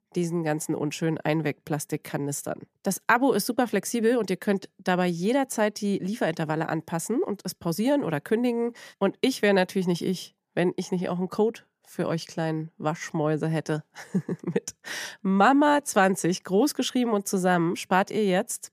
diesen ganzen unschönen Einwegplastikkanistern. Das Abo ist super flexibel und ihr könnt dabei jederzeit die Lieferintervalle anpassen und es pausieren oder kündigen und ich wäre natürlich nicht ich, wenn ich nicht auch einen Code für euch kleinen Waschmäuse hätte mit Mama 20 groß geschrieben und zusammen spart ihr jetzt